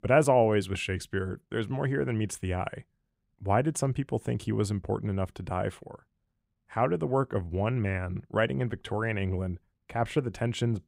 But as always with Shakespeare, there's more here than meets the eye. Why did some people think he was important enough to die for? How did the work of one man, writing in Victorian England, capture the tensions